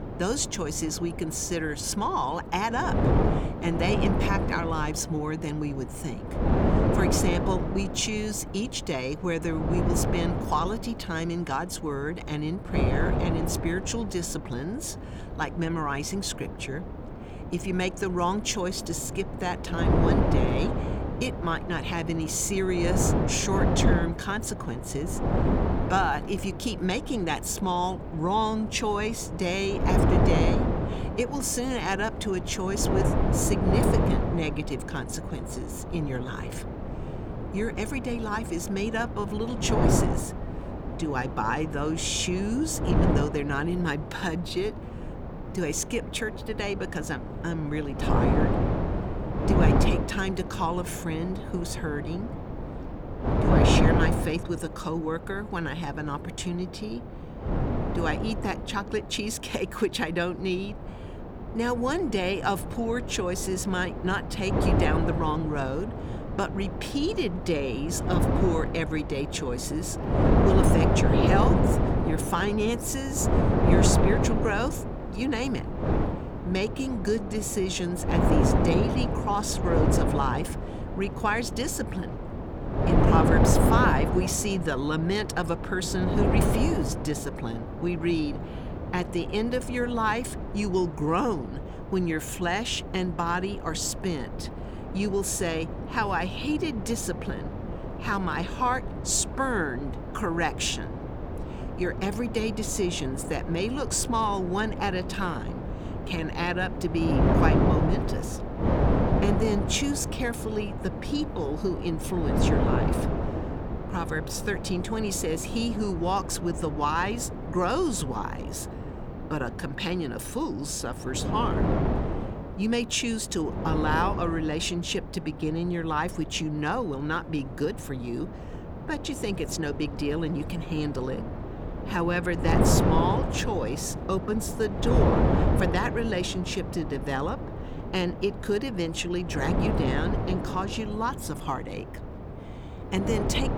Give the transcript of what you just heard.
Those choices we consider small add up, and they impact our lives more than we would think. For example, we choose each day whether we will spend quality time in God's Word and in prayer and in spiritual disciplines, like memorizing Scripture. If you make the wrong choice to skip that time one day, it might not have any serious short term consequences. But if you keep making that small wrong choice day after day, it will soon add up to a choice with significant negative consequences in your life. Your everyday life is made up of little choices. Do I buy those shoes even though they're not in my budget? Do I skip church today because I'm, I'm really tired? Do I take time to call a friend who's hurting? Do I share my faith with a coworker when I have an opportunity? Do I eat that chocolate cheesecake which I don't need? Now one day of poor choices might not take you down the wrong road, but repeated days of poor everyday choices will affect your health, your finances, your spiritual growth, you name it. Making good decisions at these daily crossroads of life requires discipline. In Proverbs 5, we see the lament of a person who refused discipline. We read, At the end of your life, you will groan when your flesh and body are spent. You will say, How I hated discipline! How my heart spurned correction! Your everyday decisions that may look small one at a time can add up to be quite momentous. And then choose carefully the people who influence your life. Proverbs 13:20 says, "He who walks with the wise grows wise, but a companion of fools suffers harm." You may choose to allow a relationship to begin in your life which you know will not be good for you, but you think it's no big deal and you can handle it. However, that small choice opens the door for that relationship to develop and it could eventually drag you down and cause you lots of heartache. And then take